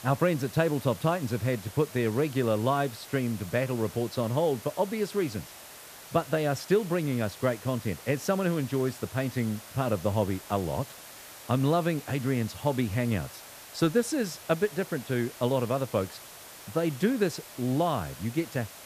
Our friends at Tabletop Titans have had to put their regular live streamed battle reports on hold for obvious reasons, but they are still bringing us great content. As someone who enjoys the painting part of the hobby a lot, I'm loving Adrian's hobby hangouts. So, this is a bit different to a lot of other folks. They do this live. You get to